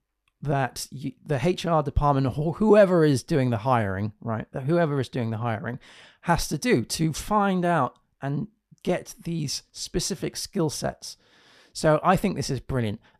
that you, the hr department or whoever is doing the hiring right whoever is doing the hiring has to do to find out and get these specific skill sets so I think this is brilliant,